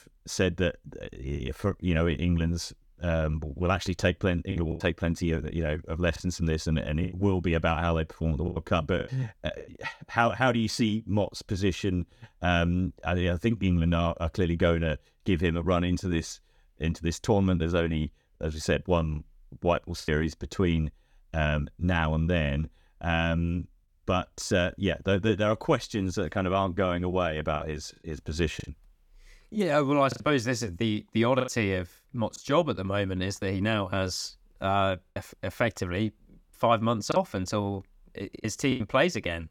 said that for, you know england's um, we'll actually take plen- England will take plenty of you know, of lessons from this and, and it will be about how they perform at the World Cup. But uh, how, how do you see Mott's position? Um, I, I think England are, are clearly going to give him a run into this into this tournament. There's only, as we said, one white ball series between um, now and then. Um, but uh, yeah, th- th- there are questions that kind of aren't going away about his his position yeah well i suppose this is the the oddity of mott's job at the moment is that he now has uh f- effectively five months off until his team plays again